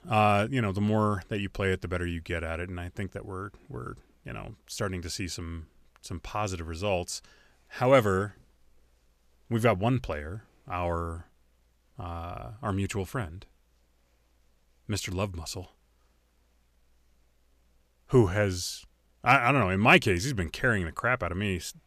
uh, you know, the more that you play it, the better you get at it, and I think that we're we're you know starting to see some some positive results. However, we've got one player, our uh, our mutual friend, Mister Love Muscle, who has. I, I don't know. In my case, he's been carrying the crap out of me.